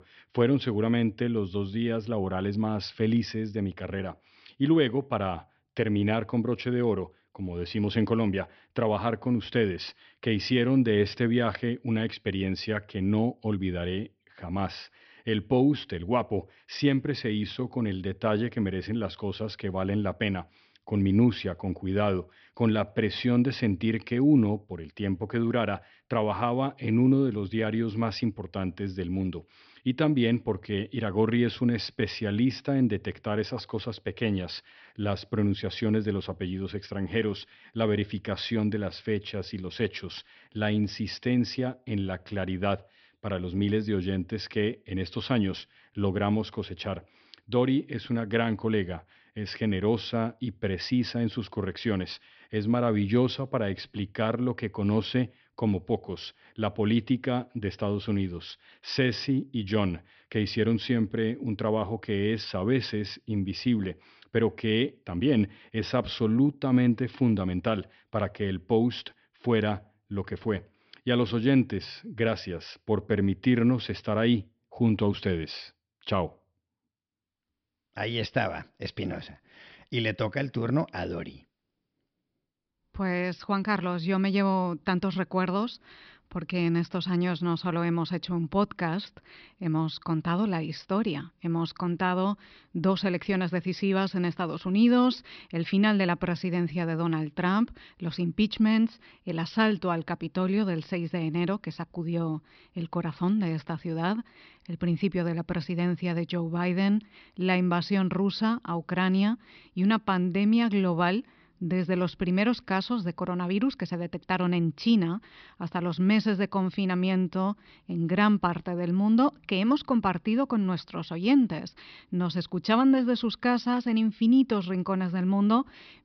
fueron seguramente los dos días laborales más felices de mi carrera. Y luego, para terminar con broche de oro, como decimos en Colombia, trabajar con ustedes, que hicieron de este viaje una experiencia que no olvidaré jamás. El post, el guapo, siempre se hizo con el detalle que merecen las cosas que valen la pena con minucia, con cuidado, con la presión de sentir que uno, por el tiempo que durara, trabajaba en uno de los diarios más importantes del mundo. Y también porque Iragorri es un especialista en detectar esas cosas pequeñas, las pronunciaciones de los apellidos extranjeros, la verificación de las fechas y los hechos, la insistencia en la claridad para los miles de oyentes que en estos años logramos cosechar. Dori es una gran colega, es generosa y precisa en sus correcciones, es maravillosa para explicar lo que conoce como pocos, la política de Estados Unidos, Ceci y John, que hicieron siempre un trabajo que es a veces invisible, pero que también es absolutamente fundamental para que el post fuera lo que fue. Y a los oyentes, gracias por permitirnos estar ahí junto a ustedes. Chao. Ahí estaba Espinosa. Y le toca el turno a Dori. Pues Juan Carlos, yo me llevo tantos recuerdos porque en estos años no solo hemos hecho un podcast, hemos contado la historia, hemos contado dos elecciones decisivas en Estados Unidos, el final de la presidencia de Donald Trump, los impeachments, el asalto al Capitolio del 6 de enero que sacudió el corazón de esta ciudad, el principio de la presidencia de Joe Biden, la invasión rusa a Ucrania y una pandemia global desde los primeros casos de coronavirus que se detectaron en China hasta los meses de confinamiento en gran parte del mundo que hemos compartido con nuestros oyentes. Nos escuchaban desde sus casas, en infinitos rincones del mundo,